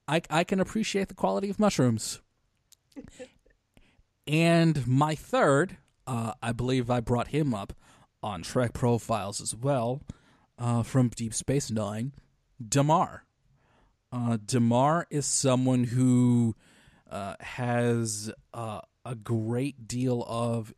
I I can appreciate the quality of mushrooms. and my third, uh, I believe I brought him up on Trek profiles as well, uh, from Deep Space Nine, Damar. Uh, Damar is someone who. Uh, has uh, a great deal of